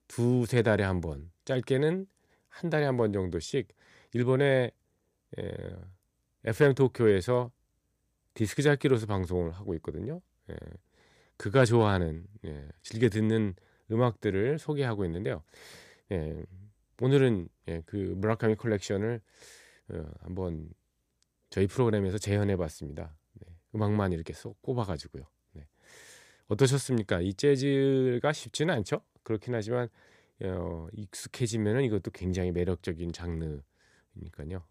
두세달에 한번 짧게는 한달에 한번 정도씩 일본의 예, f m 도쿄에서 디스크잡기로서 방송을 하고 있거든요. 예. 그가 좋아하는 예. 즐겨 듣는 음악들을 소개하고 있는데요. 예. 오늘은 예. 그 무라카미 컬렉션을 어, 한번 저희 프로그램에서 재현해봤습니다. 네. 음악만 이렇게 쏙 꼽아가지고요. 네. 어떠셨습니까? 이 재즈가 쉽지는 않죠? 그렇긴 하지만 어, 익숙해지면 이것도 굉장히 매력적인 장르니까요